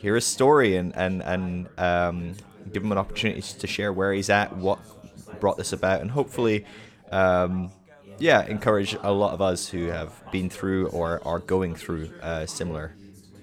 hear his story and and and um, give him an opportunity to share where he's at, what brought this about, and hopefully, um, yeah, encourage a lot of us who have been through or are going through uh, similar